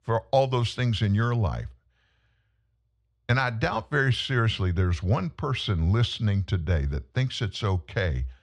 for all those things in your life. And I doubt very seriously there's one person listening today that thinks it's okay